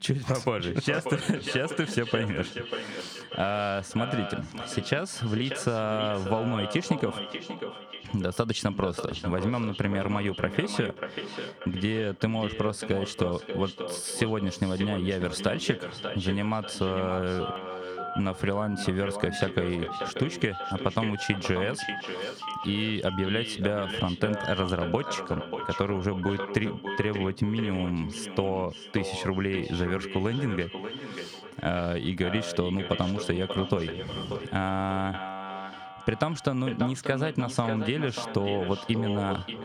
попозже. Сейчас ты все поймешь. Смотрите, сейчас влиться в волну айтишников достаточно просто. Возьмем, например, мою профессию, где ты можешь просто сказать, что вот с сегодняшнего дня я верстальщик, заниматься на фрилансе верской всякой штучки, а потом учить JS и объявлять себя фронтенд-разработчиком, который уже будет три- требовать минимум 100 тысяч рублей за верстку лендинга э, и говорить, что ну потому что я крутой. А, при том, что ну, не сказать на самом деле, что вот именно